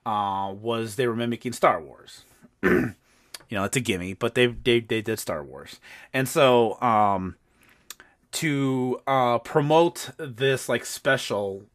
was they were mimicking Star Wars. you know, it's a gimme, but they they they did Star Wars. And so um to uh promote this like special